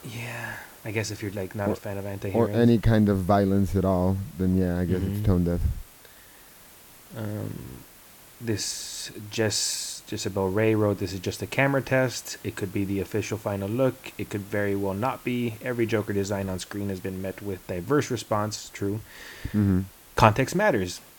yeah, I guess if you're like not or, a fan of anti heroes or any kind of violence at all, then yeah, I guess mm-hmm. it's tone deaf. Um, this, just, just about Ray wrote, this is just a camera test. It could be the official final look. It could very well not be. Every Joker design on screen has been met with diverse response. True. Mm-hmm. Context matters.